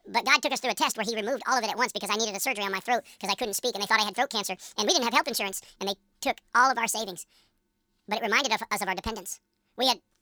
But God took us through a test where He removed all of it at once because I needed a surgery on my throat because I couldn't speak and they thought I had throat cancer and we didn't have health insurance and they took all of our savings. But it reminded us of our dependence. We had